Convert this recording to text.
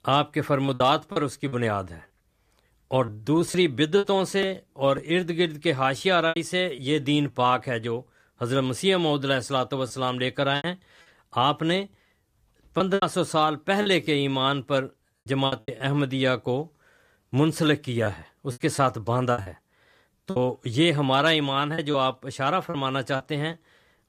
آپ کے فرمودات پر اس کی بنیاد ہے اور دوسری بدتوں سے اور ارد گرد کے حاشیہ آرائی سے یہ دین پاک ہے جو حضرت مسیح محدود السلاۃ وسلام لے کر آئے ہیں آپ نے پندرہ سو سال پہلے کے ایمان پر جماعت احمدیہ کو منسلک کیا ہے اس کے ساتھ باندھا ہے تو یہ ہمارا ایمان ہے جو آپ اشارہ فرمانا چاہتے ہیں